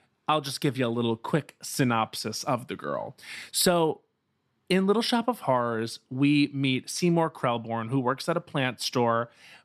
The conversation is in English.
I'll just give you a little quick synopsis of the girl. So in Little Shop of Horrors, we meet Seymour Krelborn who works at a plant store